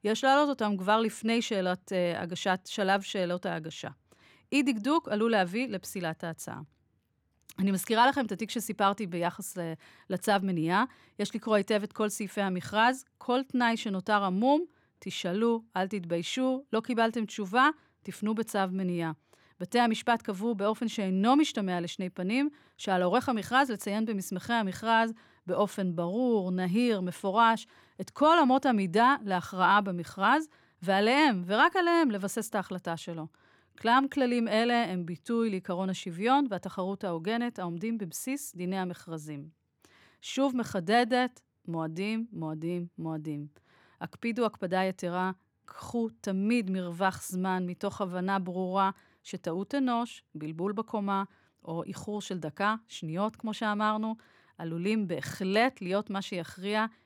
יש להעלות אותן כבר לפני שאלות uh, הגשת, שלב שאלות ההגשה. אי דקדוק עלול להביא לפסילת ההצעה. אני מזכירה לכם את התיק שסיפרתי ביחס לצו מניעה, יש לקרוא היטב את כל סעיפי המכרז, כל תנאי שנותר עמום, תשאלו, אל תתביישו, לא קיבלתם תשובה, תפנו בצו מניעה. בתי המשפט קבעו באופן שאינו משתמע לשני פנים, שעל עורך המכרז לציין במסמכי המכרז באופן ברור, נהיר, מפורש, את כל אמות המידה להכרעה במכרז, ועליהם, ורק עליהם, לבסס את ההחלטה שלו. כלם כללים אלה הם ביטוי לעקרון השוויון והתחרות ההוגנת העומדים בבסיס דיני המכרזים. שוב מחדדת, מועדים, מועדים, מועדים. הקפידו הקפדה יתרה, קחו תמיד מרווח זמן מתוך הבנה ברורה שטעות אנוש, בלבול בקומה או איחור של דקה, שניות, כמו שאמרנו, עלולים בהחלט להיות מה שיכריע